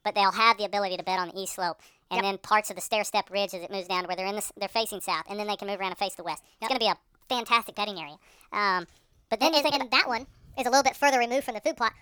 but they'll have the ability to bed on the east slope. And yep. then parts of the stair step ridge as it moves down to where they're in the they're facing south, and then they can move around and face the west. Yep. It's gonna be a fantastic petting area um but then and, you think and, and about- that one is a little bit further removed from the food plot,